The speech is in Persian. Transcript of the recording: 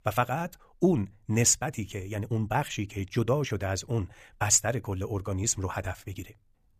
و فقط اون نسبتی که یعنی اون بخشی که جدا شده از اون بستر کل ارگانیسم رو هدف بگیره